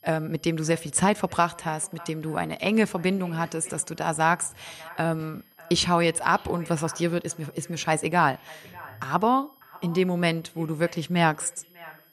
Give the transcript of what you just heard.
mit dem du sehr viel Zeit verbracht hast, mit dem du eine enge Verbindung hattest, dass du da sagst, ähm, ich hau jetzt ab und was aus dir wird, ist mir, ist mir scheißegal. Aber in dem Moment, wo du wirklich merkst,